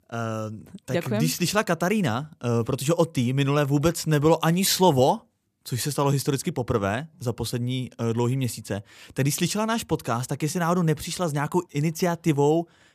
tak Ďakujem. když slyšela Katarína, uh, protože o tý minulé vůbec nebylo ani slovo, což se stalo historicky poprvé za poslední uh, dlouhý měsíce, tedy slyšela náš podcast, tak jestli náhodou nepřišla s nějakou iniciativou